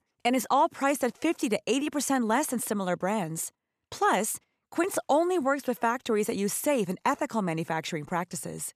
And it's all priced at 50 to 80% less than similar brands. Plus, Quince only works with factories that use safe and ethical manufacturing practices.